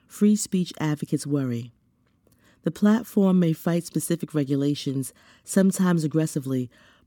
Free speech advocates worry. The platform may fight specific regulations, sometimes aggressively,